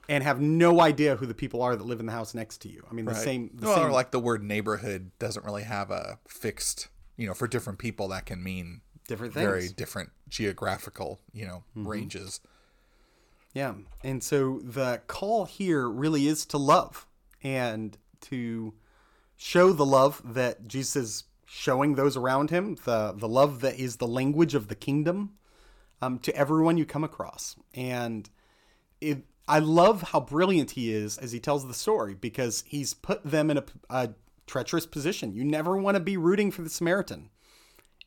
And have no idea who the people are that live in the house next to you. I mean, the right. same, the well, same... Or like the word neighborhood doesn't really have a fixed, you know, for different people that can mean different, things. very different geographical, you know, mm-hmm. ranges. Yeah. And so the call here really is to love and to show the love that Jesus is showing those around him. The, the love that is the language of the kingdom um, to everyone you come across. And it is, I love how brilliant he is as he tells the story because he's put them in a, a treacherous position. You never want to be rooting for the Samaritan.